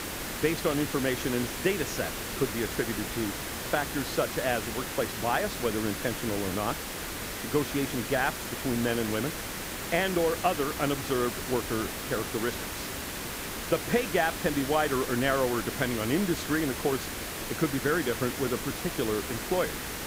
based on information in its data set it could be attributed to factors such as workplace bias whether intentional or not negotiation gaps between men and women and or other unobserved worker characteristics the pay gap can be wider or narrower depending on industry and of course it could be very different with a particular employer